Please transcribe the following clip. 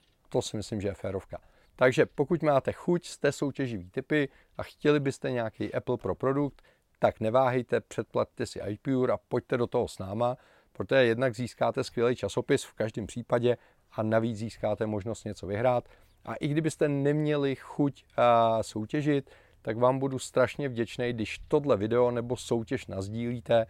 To si myslím, že je férovka. Takže pokud máte chuť, jste soutěživý typy a chtěli byste nějaký Apple pro produkt, tak neváhejte, předplatte si iPure a pojďte do toho s náma. Protože jednak získáte skvělý časopis v každém případě a navíc získáte možnost něco vyhrát. A i kdybyste neměli chuť soutěžit, tak vám budu strašně vděčný, když tohle video nebo soutěž nazdílíte,